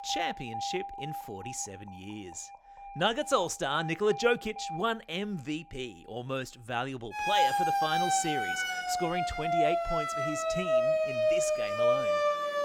championship in 47 years nuggets all-star nikola jokic won mvp or most valuable player for the final series scoring 28 points for his team in this game alone